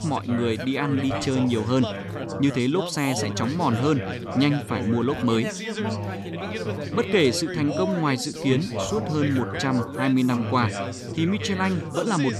mọi người đi ăn đi chơi nhiều hơn, như thế lốp xe sẽ chóng mòn hơn, nhanh phải mua lốp mới. Bất kể sự thành công ngoài dự kiến suốt hơn 120 năm qua, thì Michelin vẫn là một